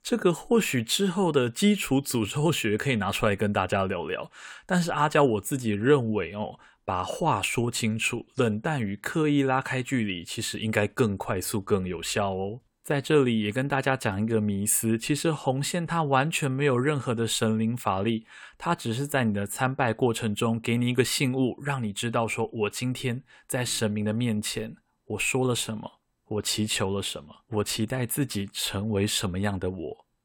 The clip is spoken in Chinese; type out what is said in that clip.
这个或许之后的基础诅咒学可以拿出来跟大家聊聊。但是阿娇我自己认为哦，把话说清楚，冷淡与刻意拉开距离，其实应该更快速更有效哦。在这里也跟大家讲一个迷思，其实红线它完全没有任何的神灵法力，它只是在你的参拜过程中给你一个信物，让你知道说，我今天在神明的面前。我说了什么？我祈求了什么？我期待自己成为什么样的我